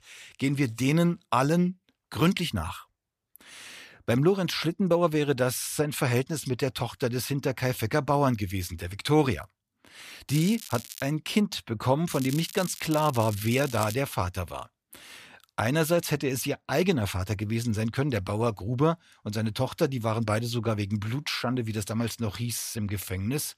gehen wir denen allen gründlich nach. Beim Lorenz Schlittenbauer wäre das sein Verhältnis mit der Tochter des Hinterkaifecker Bauern gewesen, der Viktoria. Die hat ein Kind bekommen, von dem nicht ganz klar war, wer da der Vater war. Einerseits hätte es ihr eigener Vater gewesen sein können, der Bauer Gruber und seine Tochter, die waren beide sogar wegen Blutschande, wie das damals noch hieß, im Gefängnis